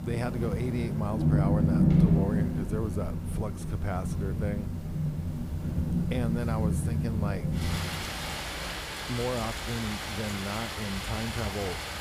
they had to go 88 miles per hour in that DeLorean because there was that flux capacitor thing and then i was thinking like more often than not in time travel